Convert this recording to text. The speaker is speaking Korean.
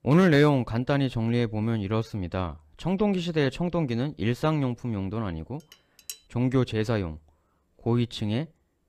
오늘 내용 간단히 정리해 보면 이렇습니다. 청동기 시대의 청동기는 일상용품 용도는 아니고 종교 제사용, 고위층의